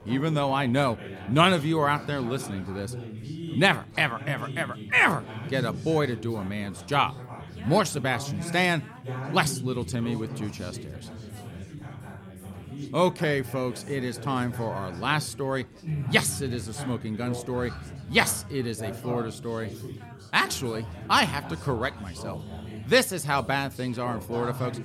even though I know none of you are out there listening to this. Never, ever, ever, ever, ever get a boy to do a man's job. More Sebastian Stan, less little Timmy with two chest hairs. Okay, folks, it is time for our last story. Yes, it is a smoking gun story. Yes, it is a Florida story. Actually, I have to correct myself. This is how bad things are in Florida, folks.